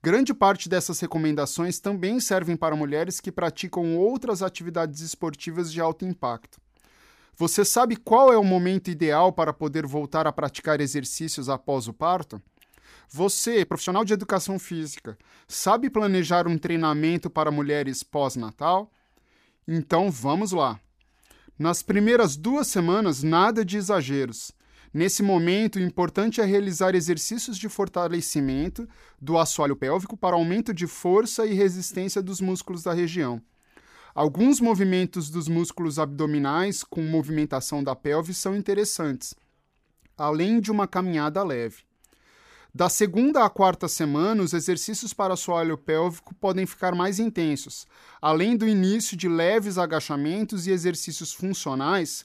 Grande parte dessas recomendações também servem para mulheres que praticam outras atividades esportivas de alto impacto. Você sabe qual é o momento ideal para poder voltar a praticar exercícios após o parto? Você, profissional de educação física, sabe planejar um treinamento para mulheres pós-natal? Então vamos lá. Nas primeiras duas semanas, nada de exageros. Nesse momento, o importante é realizar exercícios de fortalecimento do assoalho pélvico para aumento de força e resistência dos músculos da região. Alguns movimentos dos músculos abdominais com movimentação da pelve são interessantes, além de uma caminhada leve. Da segunda à quarta semana, os exercícios para assoalho pélvico podem ficar mais intensos, além do início de leves agachamentos e exercícios funcionais,